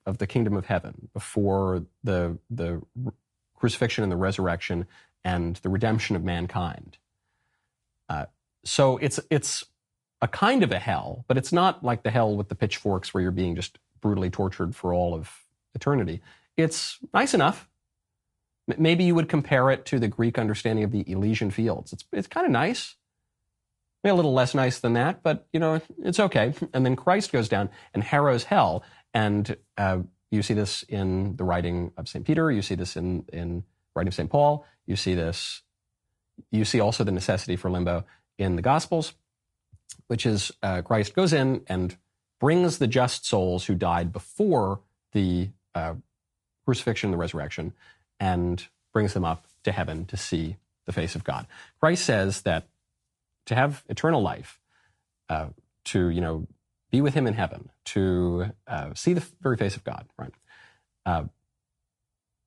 of the kingdom of heaven, before the the. Crucifixion and the resurrection and the redemption of mankind. Uh, so it's it's a kind of a hell, but it's not like the hell with the pitchforks where you're being just brutally tortured for all of eternity. It's nice enough. M- maybe you would compare it to the Greek understanding of the Elysian fields. It's it's kind of nice. Maybe a little less nice than that, but you know, it's okay. And then Christ goes down and harrows hell and uh you see this in the writing of Saint Peter. You see this in in writing of Saint Paul. You see this. You see also the necessity for limbo in the Gospels, which is uh, Christ goes in and brings the just souls who died before the uh, crucifixion, the resurrection, and brings them up to heaven to see the face of God. Christ says that to have eternal life, uh, to you know. Be with him in heaven to uh, see the very face of God. Right, uh,